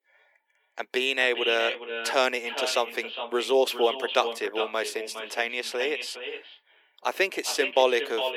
and being able to turn it into something resourceful and productive almost instantaneously it's i think it's symbolic of